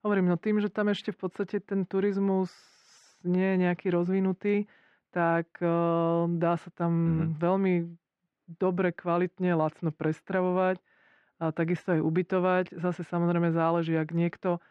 Hovorím, no tým, že tam ešte v podstate ten turizmus nie je nejaký rozvinutý, tak e, dá sa tam mm-hmm. veľmi dobre, kvalitne, lacno prestravovať, a, takisto aj ubytovať. Zase samozrejme záleží, ak niekto